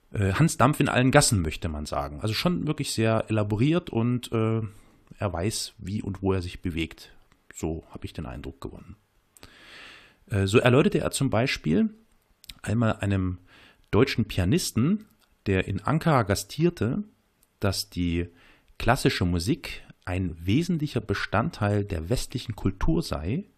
Hans Dampf in allen Gassen, möchte man sagen. Also schon wirklich sehr elaboriert und äh, er weiß, wie und wo er sich bewegt. So habe ich den Eindruck gewonnen. So erläuterte er zum Beispiel einmal einem deutschen Pianisten, der in Ankara gastierte, dass die klassische Musik ein wesentlicher Bestandteil der westlichen Kultur sei